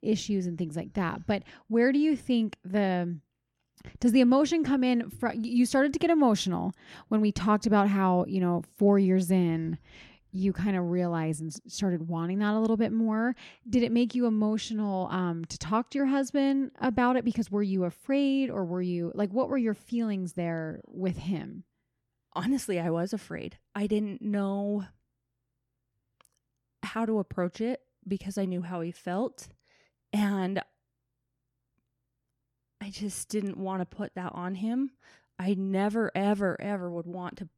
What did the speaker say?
issues and things like that. But where do you think the does the emotion come in from you started to get emotional when we talked about how, you know, 4 years in, you kind of realized and started wanting that a little bit more? Did it make you emotional um to talk to your husband about it because were you afraid or were you like what were your feelings there with him? Honestly, I was afraid. I didn't know how to approach it because I knew how he felt and I just didn't want to put that on him. I never ever ever would want to